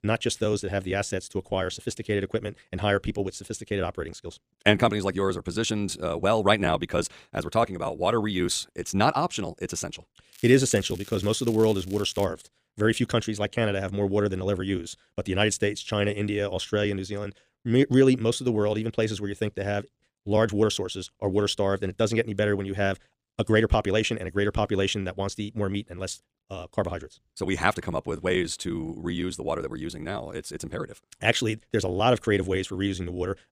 not just those that have the assets to acquire sophisticated equipment and hire people with sophisticated operating skills. And companies like yours are positioned uh, well right now because, as we're talking about water reuse, it's not optional, it's essential. It is essential because most of the world is water starved. Very few countries like Canada have more water than they'll ever use. But the United States, China, India, Australia, New Zealand, really most of the world, even places where you think they have large water sources, are water starved. And it doesn't get any better when you have a greater population and a greater population that wants to eat more meat and less uh, carbohydrates. So we have to come up with ways to reuse the water that we're using now. It's, it's imperative. Actually, there's a lot of creative ways for reusing the water.